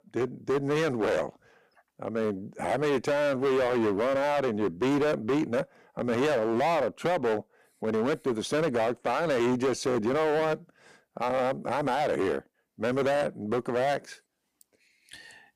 didn't, didn't end well? I mean, how many times we are you run out and you are beat up beaten up? I mean, he had a lot of trouble. When he went to the synagogue, finally he just said, "You know what? Uh, I'm, I'm out of here." Remember that in the Book of Acts.